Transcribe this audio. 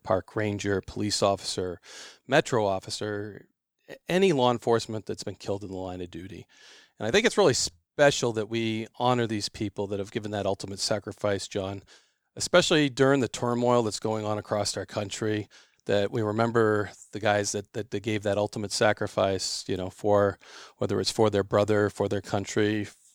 park ranger, police officer, metro officer, any law enforcement that's been killed in the line of duty. And I think it's really special that we honor these people that have given that ultimate sacrifice, John, especially during the turmoil that's going on across our country. That we remember the guys that that they gave that ultimate sacrifice, you know, for whether it's for their brother, for their country,